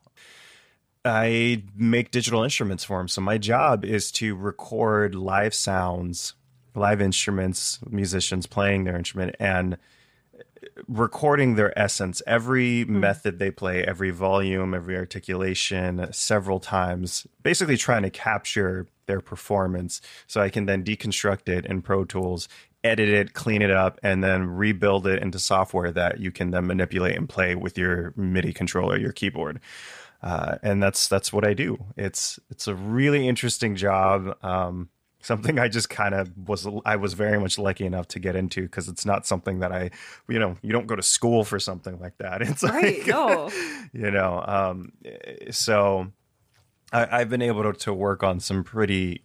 I make digital instruments for them. So, my job is to record live sounds, live instruments, musicians playing their instrument and recording their essence, every mm-hmm. method they play, every volume, every articulation, several times, basically trying to capture their performance. So, I can then deconstruct it in Pro Tools, edit it, clean it up, and then rebuild it into software that you can then manipulate and play with your MIDI controller, your keyboard. Uh, and that's that's what I do. It's it's a really interesting job. Um, something I just kind of was. I was very much lucky enough to get into because it's not something that I, you know, you don't go to school for something like that. It's right. like, oh. you know. Um, so I, I've been able to work on some pretty